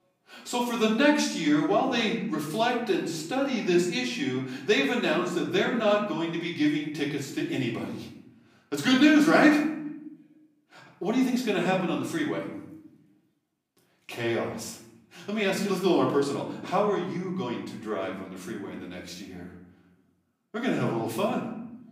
So, for the next year, while they reflect and study this issue, they've announced that they're not going to be giving tickets to anybody. That's good news, right? What do you think is going to happen on the freeway? Chaos. Let me ask you, let's get a little more personal. How are you going to drive on the freeway in the next year? We're going to have a little fun.